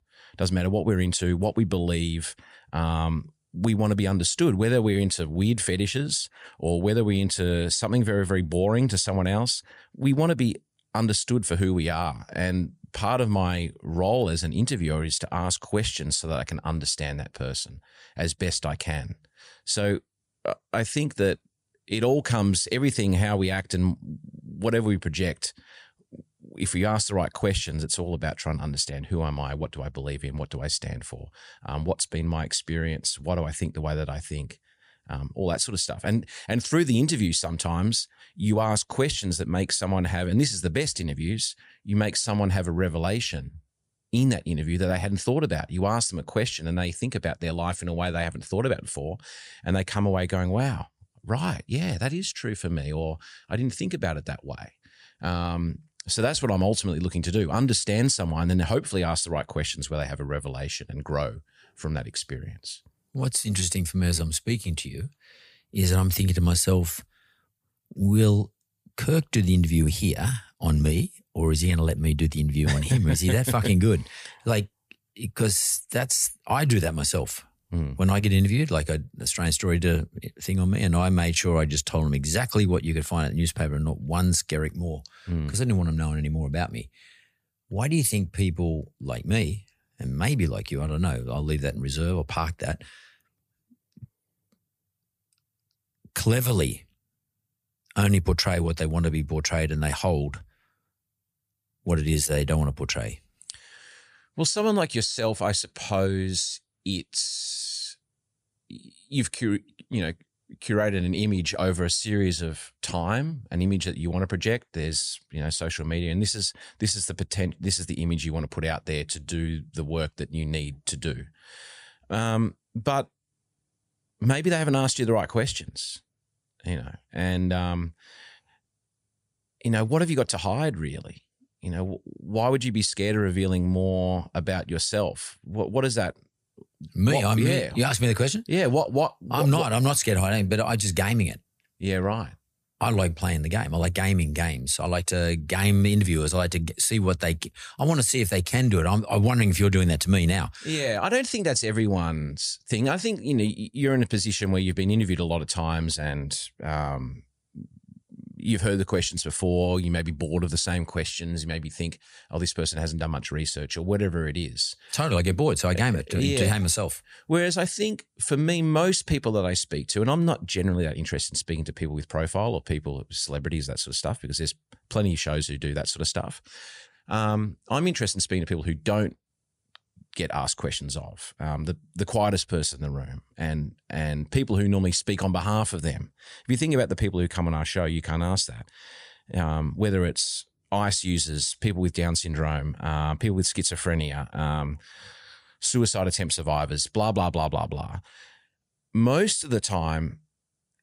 Doesn't matter what we're into, what we believe. Um, we want to be understood, whether we're into weird fetishes or whether we're into something very, very boring to someone else. We want to be understood for who we are. And part of my role as an interviewer is to ask questions so that I can understand that person as best I can. So I think that it all comes, everything, how we act and whatever we project. If we ask the right questions, it's all about trying to understand who am I, what do I believe in, what do I stand for, um, what's been my experience, what do I think the way that I think, um, all that sort of stuff. And and through the interview, sometimes you ask questions that make someone have, and this is the best interviews, you make someone have a revelation in that interview that they hadn't thought about. You ask them a question, and they think about their life in a way they haven't thought about before, and they come away going, "Wow, right, yeah, that is true for me," or "I didn't think about it that way." Um, so that's what I'm ultimately looking to do understand someone and then hopefully ask the right questions where they have a revelation and grow from that experience. What's interesting for me as I'm speaking to you is that I'm thinking to myself, will Kirk do the interview here on me or is he going to let me do the interview on him? Is he that fucking good? Like, because that's, I do that myself when i get interviewed like a, a strange story to thing on me and i made sure i just told them exactly what you could find in the newspaper and not one scerrick more mm. cuz i didn't want them knowing any more about me why do you think people like me and maybe like you i don't know i'll leave that in reserve or park that cleverly only portray what they want to be portrayed and they hold what it is they don't want to portray well someone like yourself i suppose it's you've you know curated an image over a series of time, an image that you want to project. There's you know social media, and this is this is the potent, This is the image you want to put out there to do the work that you need to do. Um, but maybe they haven't asked you the right questions, you know. And um, you know, what have you got to hide, really? You know, why would you be scared of revealing more about yourself? What what is that? Me I'm mean, yeah. you asked me the question? Yeah, what what I'm what, not what? I'm not scared of hiding, but I just gaming it. Yeah, right. I like playing the game. I like gaming games. I like to game interviewers. I like to see what they I want to see if they can do it. I'm I'm wondering if you're doing that to me now. Yeah, I don't think that's everyone's thing. I think you know you're in a position where you've been interviewed a lot of times and um You've heard the questions before. You may be bored of the same questions. You maybe think, oh, this person hasn't done much research or whatever it is. Totally. I like get bored, so I game it. To, yeah. to game myself. Whereas I think for me, most people that I speak to, and I'm not generally that interested in speaking to people with profile or people, celebrities, that sort of stuff, because there's plenty of shows who do that sort of stuff. Um, I'm interested in speaking to people who don't, Get asked questions of um, the the quietest person in the room, and and people who normally speak on behalf of them. If you think about the people who come on our show, you can't ask that. Um, whether it's ice users, people with Down syndrome, uh, people with schizophrenia, um, suicide attempt survivors, blah blah blah blah blah. Most of the time,